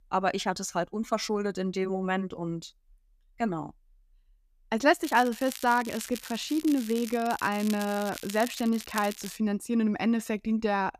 Aber ich hatte es halt unverschuldet in dem Moment. Und genau. Es lässt sich also fest sagen, es gibt verschiedene Wege, eine Selbstständigkeit zu finanzieren. Und im Endeffekt dient der